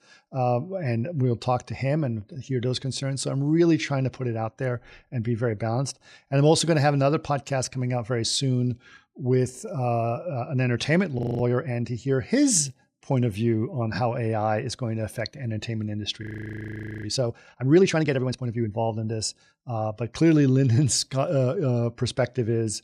uh, and we'll talk to him and hear those concerns. So I'm really trying to put it out there and be very balanced. And I'm also going to have another podcast coming out very soon with uh, an entertainment lawyer and to hear his. Point of view on how AI is going to affect the entertainment industry. So, I'm really trying to get everyone's point of view involved in this. Uh, but clearly, Lyndon's got, uh, uh, perspective is